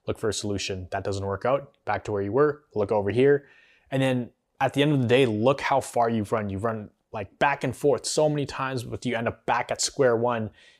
Look for a solution that doesn't work out. Back to where you were, look over here. And then at the end of the day, look how far you've run. You've run like back and forth so many times with you end up back at square one.